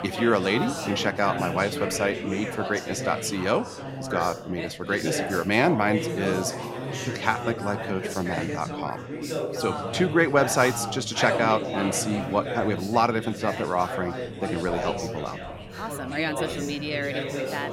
If you're a lady, you can check out my wife's website, madeforgreatness.co because God made us for greatness. If you're a man, mine is catholiclifecoachformen.com. So two great websites just to check out and see what kind, we have a lot of different stuff that we're offering that can really help people out. Awesome. Are you on social media or anything like that?